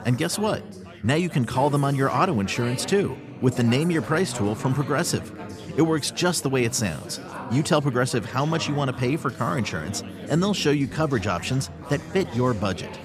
And guess what? Now you can call them on your auto insurance too with the Name Your Price tool from Progressive. It works just the way it sounds. You tell Progressive how much you want to pay for car insurance, and they'll show you coverage options that fit your budget.